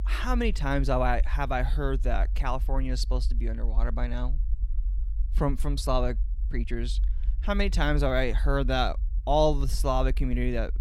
how many times have I, have I heard that california is supposed to be underwater by now from from slavic preachers how many times have i heard that all the slavic community that